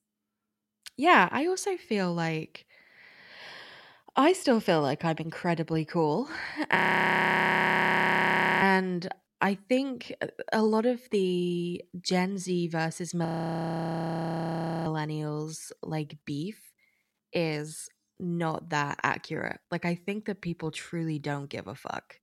Yeah. I also feel like I still feel like I'm incredibly cool. And I think a lot of the Gen Z versus Millennials, like, beef is not that accurate. Like, I think that people truly don't give a fuck.